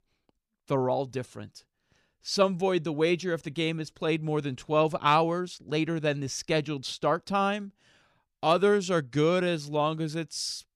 they're all different. Some void the wager if the game is played more than 12 hours later than the scheduled start time. Others are good as long as it's